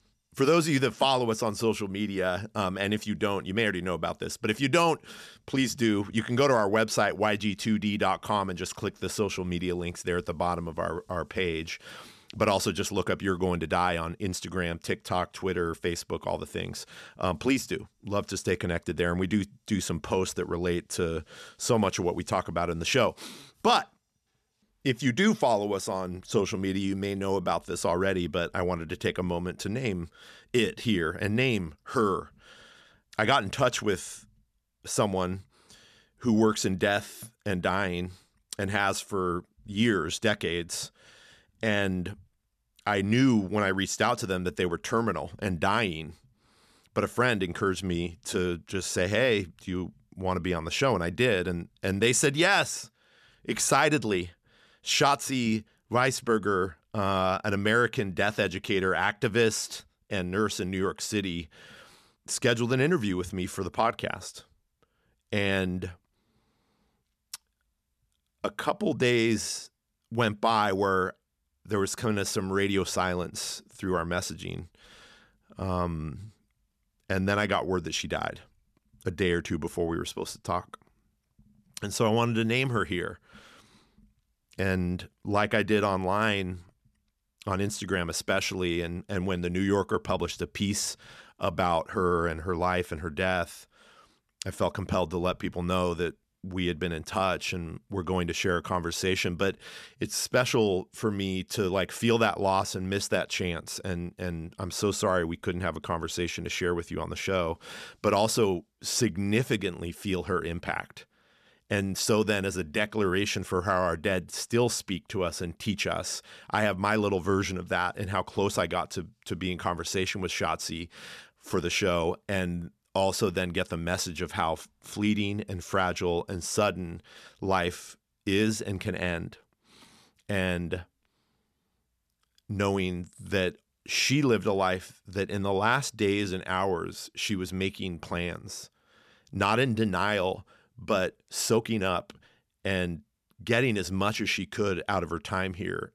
For those of you that follow us on social media, um, and if you don't, you may already know about this, but if you don't, please do. You can go to our website, yg2d.com, and just click the social media links there at the bottom of our, our page. But also, just look up You're Going to Die on Instagram, TikTok, Twitter, Facebook, all the things. Um, please do. Love to stay connected there. And we do do some posts that relate to so much of what we talk about in the show. But if you do follow us on social media, you may know about this already, but I wanted to take a moment to name it here and name her. I got in touch with someone who works in death and dying and has for years, decades. And I knew when I reached out to them that they were terminal and dying, but a friend encouraged me to just say, Hey, do you want to be on the show? And I did. And, and they said, Yes, excitedly. Shotzi Weisberger, uh, an American death educator, activist, and nurse in New York City, scheduled an interview with me for the podcast. And a couple days went by where. There was kind of some radio silence through our messaging, um, and then I got word that she died a day or two before we were supposed to talk, and so I wanted to name her here, and like I did online, on Instagram especially, and and when the New Yorker published a piece about her and her life and her death, I felt compelled to let people know that we had been in touch and we're going to share a conversation, but it's special for me to like feel that loss and miss that chance. And, and I'm so sorry we couldn't have a conversation to share with you on the show, but also significantly feel her impact. And so then as a declaration for how our dead still speak to us and teach us, I have my little version of that and how close I got to, to be in conversation with Shotzi for the show. and, also, then get the message of how fleeting and fragile and sudden life is and can end. And knowing that she lived a life that in the last days and hours, she was making plans, not in denial, but soaking up and getting as much as she could out of her time here